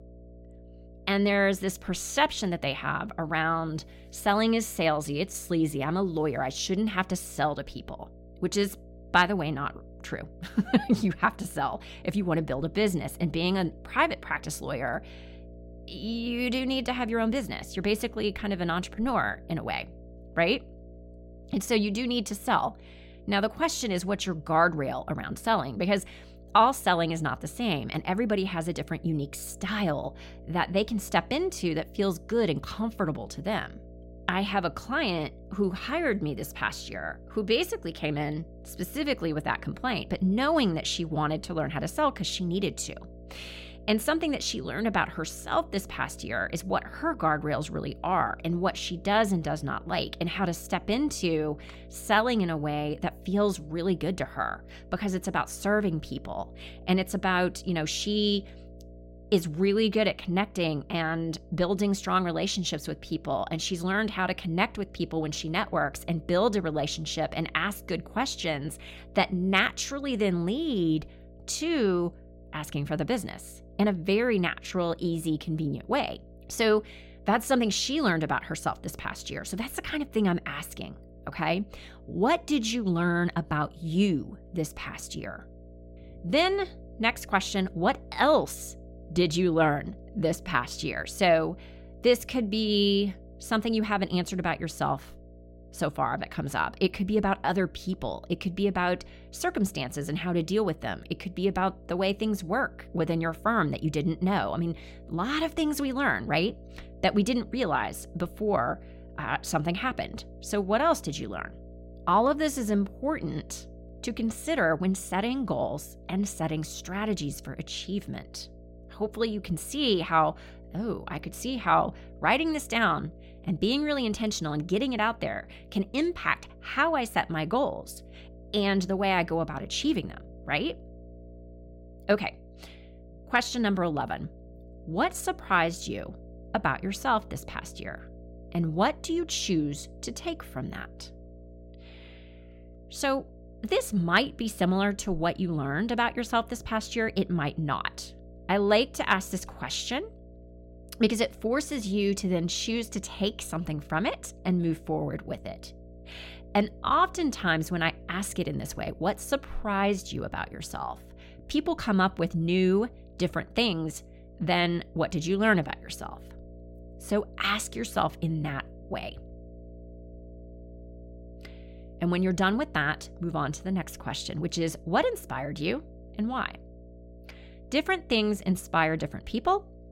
And there's this perception that they have around selling is salesy, it's sleazy. I'm a lawyer, I shouldn't have to sell to people, which is, by the way, not true. you have to sell if you want to build a business. And being a private practice lawyer, you do need to have your own business. You're basically kind of an entrepreneur in a way, right? And so you do need to sell. Now, the question is what's your guardrail around selling? Because all selling is not the same, and everybody has a different, unique style that they can step into that feels good and comfortable to them. I have a client who hired me this past year who basically came in specifically with that complaint, but knowing that she wanted to learn how to sell because she needed to. And something that she learned about herself this past year is what her guardrails really are and what she does and does not like, and how to step into selling in a way that feels really good to her because it's about serving people. And it's about, you know, she is really good at connecting and building strong relationships with people. And she's learned how to connect with people when she networks and build a relationship and ask good questions that naturally then lead to. Asking for the business in a very natural, easy, convenient way. So that's something she learned about herself this past year. So that's the kind of thing I'm asking. Okay. What did you learn about you this past year? Then, next question what else did you learn this past year? So this could be something you haven't answered about yourself. So far, that comes up. It could be about other people. It could be about circumstances and how to deal with them. It could be about the way things work within your firm that you didn't know. I mean, a lot of things we learn, right? That we didn't realize before uh, something happened. So, what else did you learn? All of this is important to consider when setting goals and setting strategies for achievement. Hopefully, you can see how. Oh, I could see how writing this down and being really intentional and getting it out there can impact how I set my goals and the way I go about achieving them, right? Okay, question number 11. What surprised you about yourself this past year? And what do you choose to take from that? So, this might be similar to what you learned about yourself this past year, it might not. I like to ask this question. Because it forces you to then choose to take something from it and move forward with it. And oftentimes, when I ask it in this way, what surprised you about yourself? People come up with new, different things than what did you learn about yourself? So ask yourself in that way. And when you're done with that, move on to the next question, which is what inspired you and why? Different things inspire different people.